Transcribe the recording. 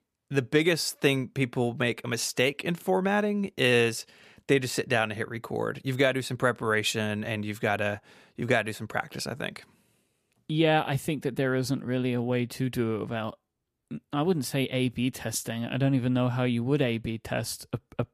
the biggest thing people make a mistake in formatting is they just sit down and hit record you've got to do some preparation and you've got to you've got to do some practice i think yeah i think that there isn't really a way to do it without i wouldn't say a-b testing i don't even know how you would a-b test a, a